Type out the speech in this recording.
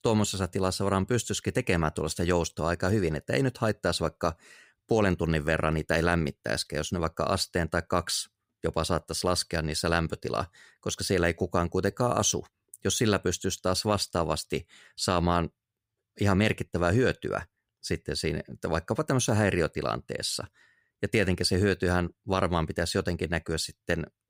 tuommoisessa tilassa varmaan pystyskin tekemään tuollaista joustoa aika hyvin, että ei nyt haittaisi vaikka puolen tunnin verran niitä ei lämmittäisikä, jos ne vaikka asteen tai kaksi jopa saattaisi laskea niissä lämpötilaa, koska siellä ei kukaan kuitenkaan asu. Jos sillä pystyisi taas vastaavasti saamaan Ihan merkittävää hyötyä sitten siinä, että vaikkapa tämmöisessä häiriötilanteessa. Ja tietenkin se hyötyhän varmaan pitäisi jotenkin näkyä sitten,